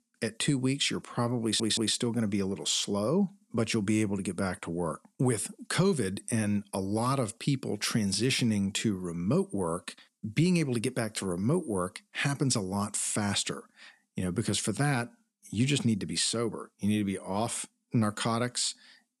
at two weeks, you're probably still going to be a little slow but you'll be able to get back to work. With COVID and a lot of people transitioning to remote work, being able to get back to remote work happens a lot faster. You know, because for that, you just need to be sober. You need to be off narcotics